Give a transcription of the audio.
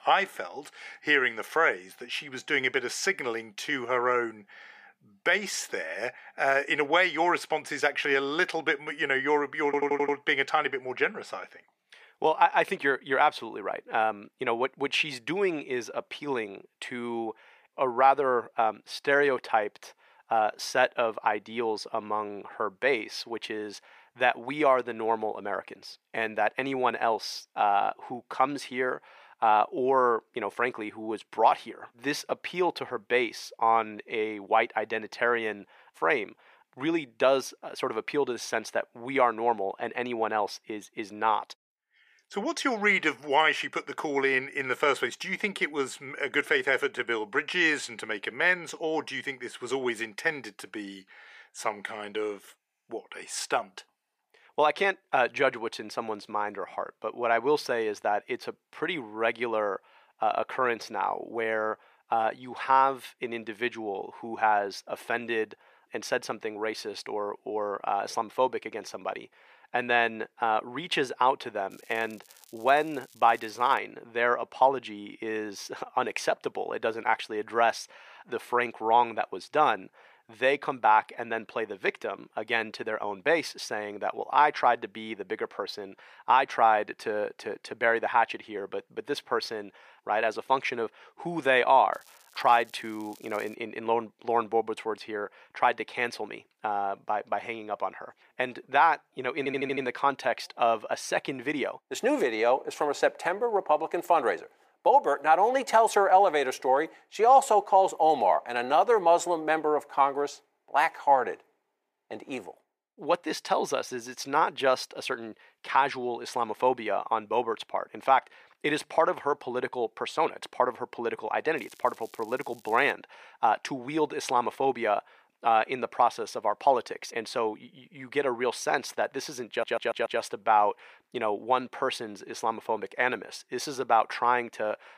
I felt hearing the phrase that she was doing a bit of signalling to her own base there. Uh, in a way, your response is actually a little bit. You know, you're you're being a tiny bit more generous. I think. Well, I, I think you're you're absolutely right. Um, you know what what she's doing is appealing to a rather um, stereotyped uh, set of ideals among her base, which is. That we are the normal Americans and that anyone else uh, who comes here uh, or, you know, frankly, who was brought here, this appeal to her base on a white identitarian frame really does uh, sort of appeal to the sense that we are normal and anyone else is, is not. So what's your read of why she put the call in in the first place? Do you think it was a good faith effort to build bridges and to make amends? Or do you think this was always intended to be some kind of what a stunt? Well, I can't uh, judge what's in someone's mind or heart, but what I will say is that it's a pretty regular uh, occurrence now, where uh, you have an individual who has offended and said something racist or or uh, Islamophobic against somebody, and then uh, reaches out to them, and when by design their apology is unacceptable, it doesn't actually address the frank wrong that was done. They come back and then play the victim again to their own base, saying that, well, I tried to be the bigger person. I tried to, to, to bury the hatchet here, but, but this person, right, as a function of who they are, tried to, you know, in, in, in Lauren, Lauren Bobert's words here, tried to cancel me uh, by, by hanging up on her. And that, you know, in the context of a second video. This new video is from a September Republican fundraiser. Bobert not only tells her elevator story, she also calls Omar and another Muslim member of Congress black-hearted and evil what this tells us is it's not just a certain casual islamophobia on bobert's part in fact it is part of her political persona it's part of her political identity it's part of her political brand uh, to wield islamophobia uh, in the process of our politics and so y- you get a real sense that this isn't just about you know one person's islamophobic animus this is about trying to, uh,